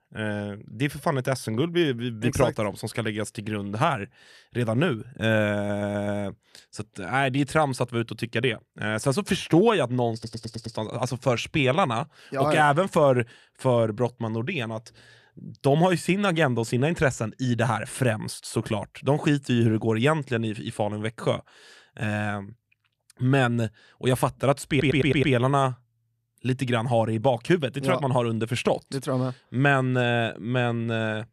det är för fan ett SM-guld vi, vi, vi pratar om, som ska läggas till grund här, redan nu. Eh, så att, nej, det är trams att vara ut och tycka det. Eh, sen så förstår jag att någonstans, alltså för spelarna, ja, och ja. även för, för Brottman-Nordén, att de har ju sin agenda och sina intressen i det här, främst såklart. De skiter ju hur det går egentligen i, i Falun-Växjö. Eh, men, och jag fattar att spelarna, lite grann har det i bakhuvudet. Det tror ja. jag att man har underförstått. Det tror jag. Men, men